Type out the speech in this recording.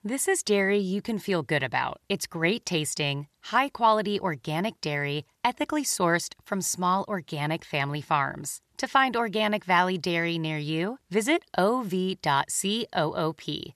This is dairy you can feel good about. It's great tasting, high quality organic dairy, ethically sourced from small organic family farms. To find Organic Valley Dairy near you, visit ov.coop.